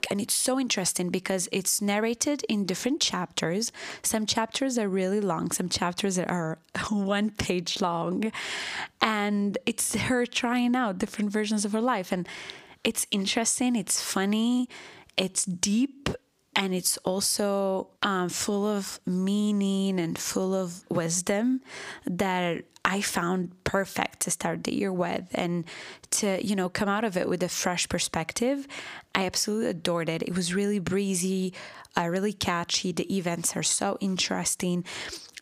and it's so interesting because it's narrated in different chapters. Some chapters are really long. Some chapters are one page long, and it's her trying out different versions of her life. And it's interesting. It's funny. It's deep, and it's also um, full of meaning and full of wisdom that I found perfect to start the year with. And to you know come out of it with a fresh perspective i absolutely adored it it was really breezy uh, really catchy the events are so interesting